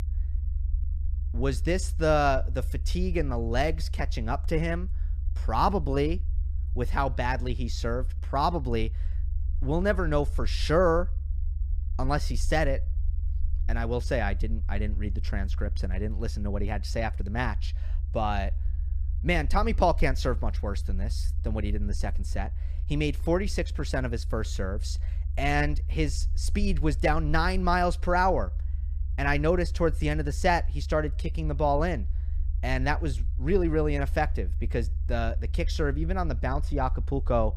Was this the the fatigue and the legs catching up to him? Probably with how badly he served? Probably. We'll never know for sure, unless he said it. And I will say I didn't I didn't read the transcripts and I didn't listen to what he had to say after the match. But man, Tommy Paul can't serve much worse than this than what he did in the second set. He made forty-six percent of his first serves, and his speed was down nine miles per hour. And I noticed towards the end of the set, he started kicking the ball in. And that was really, really ineffective because the, the kick serve, even on the bouncy Acapulco